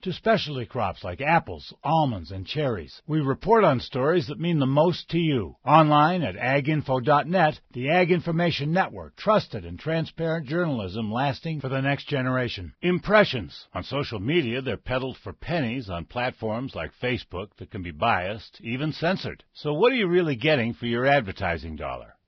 to specialty crops like apples, almonds, and cherries. We report on stories that mean the most to you. Online at aginfo.net, the Ag Information Network, trusted and transparent journalism lasting for the next generation. Impressions. On social media, they're peddled for pennies on platforms like Facebook that can be biased, even censored. So, what are you really getting for your advertising dollar?